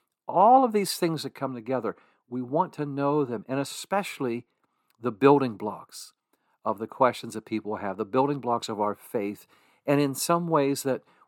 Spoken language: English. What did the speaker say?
All of these things that come together, we want to know them, and especially the building blocks of the questions that people have, the building blocks of our faith, and in some ways that.